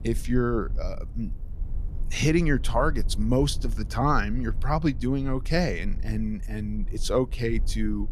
if you're uh, hitting your targets most of the time, you're probably doing okay and and and it's okay to